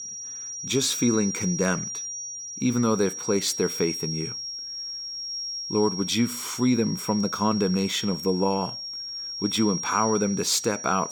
just feeling condemned, even though they've placed their faith in you. Lord, would you free them from the condemnation of the law? Would you empower them to step out